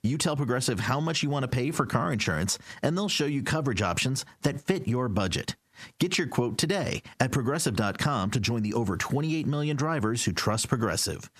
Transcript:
You tell Progressive how much you want to pay for car insurance, and they'll show you coverage options that fit your budget. Get your quote today at progressive.com to join the over 28 million drivers who trust Progressive.